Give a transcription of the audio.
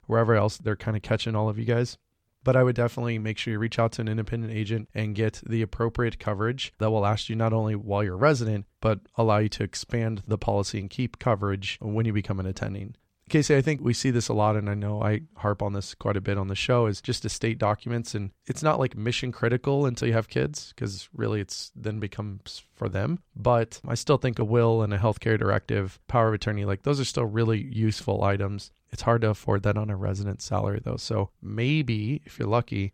wherever else they're kind of catching all of you guys but i would definitely make sure you reach out to an independent agent and get the appropriate coverage that will last you not only while you're resident but allow you to expand the policy and keep coverage when you become an attending casey i think we see this a lot and i know i harp on this quite a bit on the show is just estate documents and it's not like mission critical until you have kids because really it's then becomes for them but i still think a will and a health care directive power of attorney like those are still really useful items it's hard to afford that on a resident salary though so maybe if you're lucky